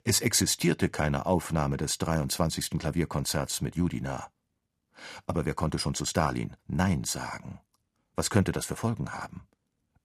Es existierte keine Aufnahme des 23. Klavierkonzerts mit Judina. Aber wer konnte schon zu Stalin »Nein« sagen? Was könnte das für Folgen haben?